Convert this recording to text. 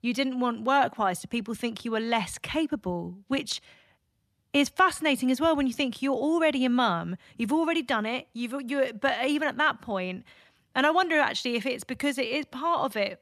you didn't want work-wise to so people think you were less capable, which. It's fascinating as well when you think you're already a mum, you've already done it, you've you but even at that point and I wonder actually if it's because it is part of it.